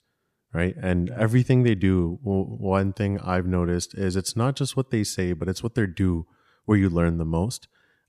right? And yeah. everything they do. Well, one thing I've noticed is it's not just what they say, but it's what they do where you learn the most.